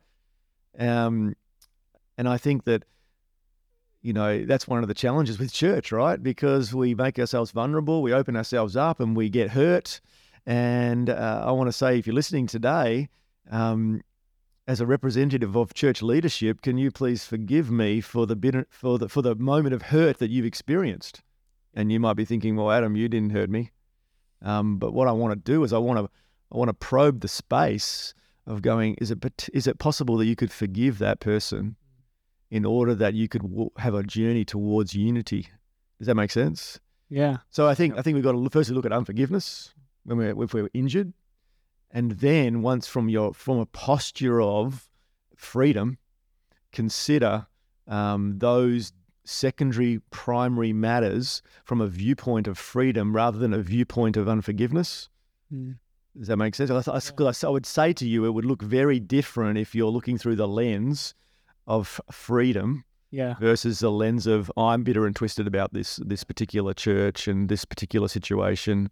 Um, and I think that you know that's one of the challenges with church, right? Because we make ourselves vulnerable, we open ourselves up, and we get hurt. And uh, I want to say, if you're listening today. Um, as a representative of church leadership, can you please forgive me for the bitter, for the for the moment of hurt that you've experienced? And you might be thinking, well, Adam, you didn't hurt me. Um, but what I want to do is I want to I want to probe the space of going is it is it possible that you could forgive that person in order that you could w- have a journey towards unity? Does that make sense? Yeah. So I think I think we've got to first look at unforgiveness when we when we're injured and then, once from your from a posture of freedom, consider um, those secondary, primary matters from a viewpoint of freedom rather than a viewpoint of unforgiveness. Mm. Does that make sense? I, I, yeah. I, I would say to you, it would look very different if you're looking through the lens of freedom yeah. versus the lens of I'm bitter and twisted about this this particular church and this particular situation.